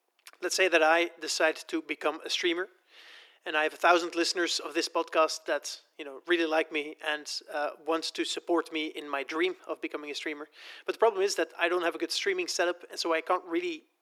let's say that I decide to become a streamer, and I have a thousand listeners of this podcast that you know really like me and uh, want to support me in my dream of becoming a streamer. But the problem is that I don't have a good streaming setup, and so I can't really